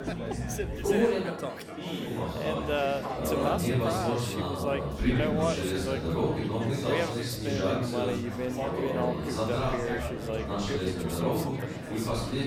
sit, sit down. We've got to talk. And uh, to my surprise, she was like, You know what? She's like, We haven't been spending any money. You've been, been all cooped up here. She's like, Go get yourself something nice